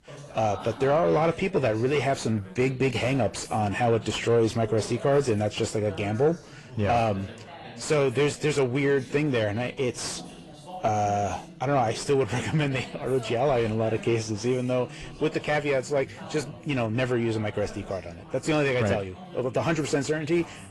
Uh, but there are a lot of people that really have some big, big hang-ups on how it destroys micro SD cards, and that's just like a gamble. Yeah. Um, so there's there's a weird thing there. And I it's, uh, I don't know, I still would recommend the ROG ally in a lot of cases, even though with the caveats, like just, you know, never use a micro SD card on it. That's the only thing I right. tell you. With 100% certainty,